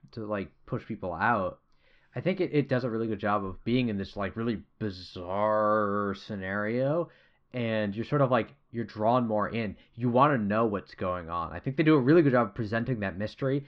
to like push people out. I think it it does a really good job of being in this like really bizarre scenario, and you're sort of like you're drawn more in. You want to know what's going on. I think they do a really good job of presenting that mystery